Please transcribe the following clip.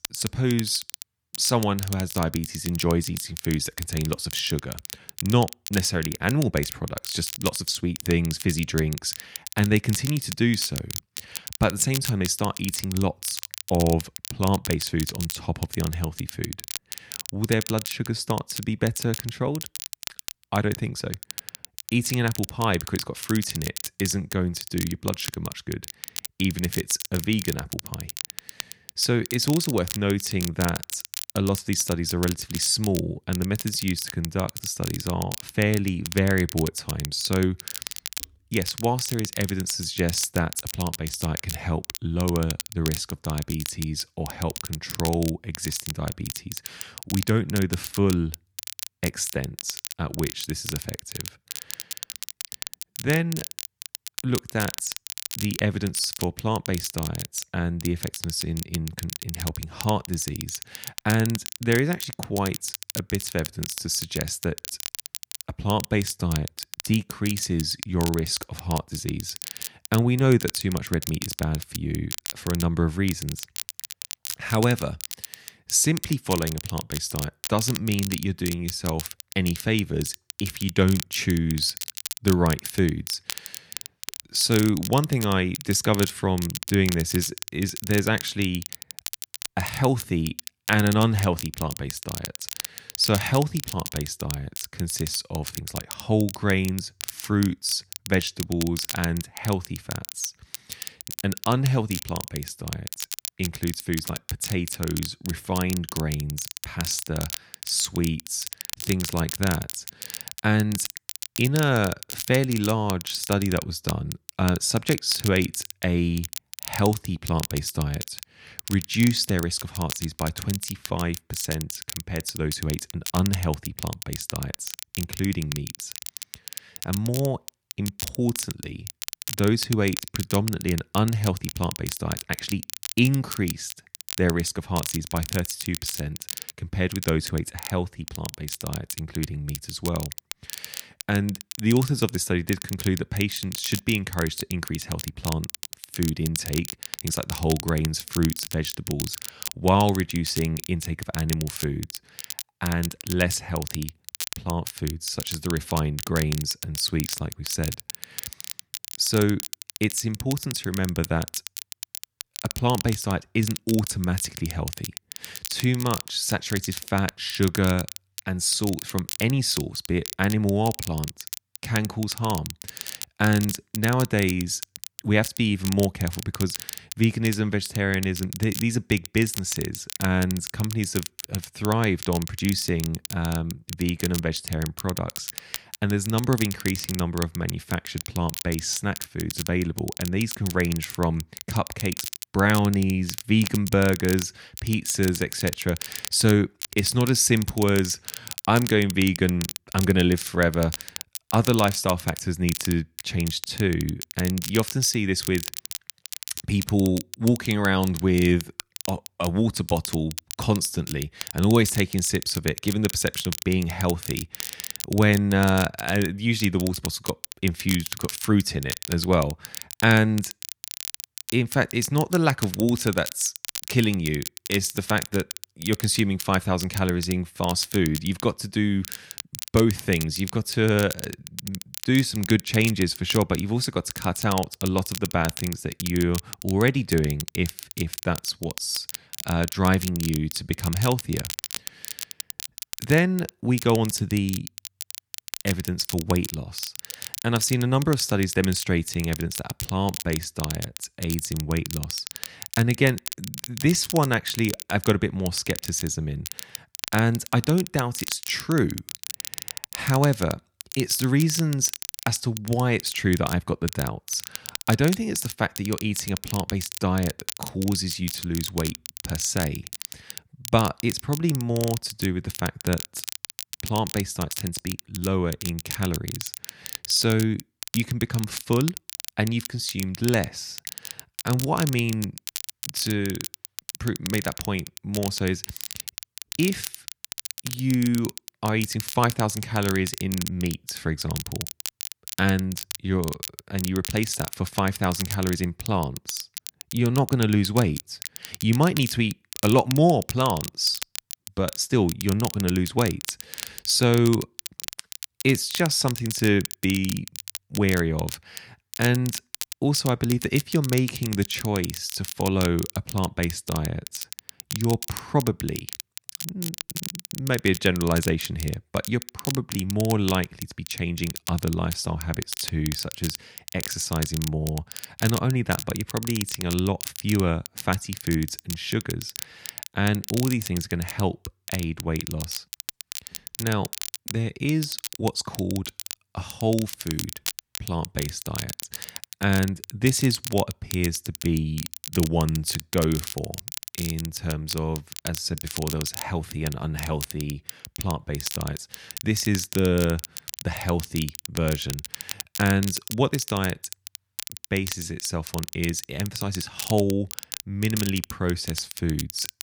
suppose someone who has diabetes enjoys eating foods that contain lots of sugar, not necessarily animal based products, just lots of sweet things, fizzy drinks, and they continue to do so. But at the same time, they start eating lots of plant based foods on top of the unhealthy food will their blood sugar start to be better controlled i don't think so eating an apple pie because it's got fruit in it isn't going to do your blood sugar much good even if it's a vegan apple pie so it's also worth noting that a lot of these studies are relatively small and the methods used to conduct the studies are fairly variable at times so Yes, whilst there is evidence suggests that a plant based diet can help lower the risk of diabetes or help control existing diabetes, we don't know the full extent at which this is effective. Then, looked at the evidence for plant based diets and the effectiveness in in in helping heart disease, and there is actually quite a bit of evidence to suggest that a plant based diet. Decreases your risk of heart disease. And we know that too much red meat is bad for you for a number of reasons. However, simply following a plant based diet doesn't mean that you're doing yourself any favors if you don't choose the right foods. So, one thing I discovered from doing this is, is there's actually a healthy and an unhealthy plant based diet. So, a healthy plant based diet consists of things like whole grains, fruits, vegetables, and healthy fats. An unhealthy plant based diet includes foods like potatoes, refined grains, pasta, sweets, things like that. And in a fairly large study that was done, uh, subjects who ate a Healthy plant based diet reduced their risk of heart disease by 25% compared to those who ate an unhealthy plant based diet, including meat. And more importantly, those who ate predominantly an unhealthy plant based diet actually increased their risk of heart disease by 32% compared with those who ate a healthy plant based diet, including meat as well. And the authors of this study did conclude that patients should be encouraged to increase healthy plant food intake things like the whole grains fruits vegetables while reducing intake of animal foods and less healthy plant foods such as the refined grains and sweets like we said so it's important to remember that a plant-based diet isn't automatically healthy too much saturated fat sugar and salt from any source be it animal or plant can cause harm and nowadays we have to be even more careful because veganism vegetarianism they, these are big businesses and companies have, have thrived on producing um, vegan and vegetarian products and there's a number of increasing number of manufactured plant-based snack foods available and these can range from cupcakes brownies vegan burgers pizzas etc so it's not as simple as i'm going vegan i'm going to live forever other lifestyle factors need to change too. And you often see this with people walking around with a, a water bottle constantly, and always taking sips of it, given the perception of being healthy, when uh, uh, usually the water bottle got infused, got fruit in it as well. And in fact, it's not the lack of water that's killing you. It's the fact that you're consuming 5000 calories in fast food you've got to do both things you've got to do some good changes for sure but you've also got to cut out a lot of the bad things that you're already doing if if that's what's uh, driving you to become healthier then we go on to the Evidence for weight loss, and I've seen a number of studies demonstrating evidence that a plant based diet aids in weight loss. And again, this one actually I've got a bit more skepticism in, and I don't doubt it's true. However, it's the reasons as to why it's true that I've got the doubts. I don't think it's the fact that you're eating a plant based diet that causes you to lose weight per se, but it's probably more to do with the fact that. Plant-based diets tend to be lower in calories, so you can become full and you've consumed less. And what I mean to make that point more so is, if you are eating five thousand calories in meat, for example, and you're and you replace that for five thousand calories in plants, you're not going to lose weight. You might need to eat a lot more plants. But still, you're not gonna lose weight. So it's just something to be wary of. And also, I believe that if you're making the choice to follow a plant based diet, you're probably, maybe a generalization here, but you're probably more likely to be changing other lifestyle habits too, such as exercising more. And not only that, but you're probably eating a lot fewer fatty foods and sugars and all these things are going to help aid weight loss now there is what's called a whole food plant-based diet and this is what appears to be the one to go for in terms of as i said before those healthy and unhealthy plant-based diets this is the the healthy version and what this diet bases itself on is it emphasizes whole minimally processed foods.